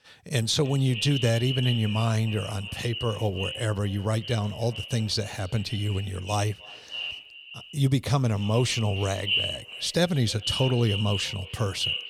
And so when you do that, even in your mind or on paper or wherever, you write down all the things that happened to you in your life you become an emotional ragbag. Stephanie's a totally emotional person.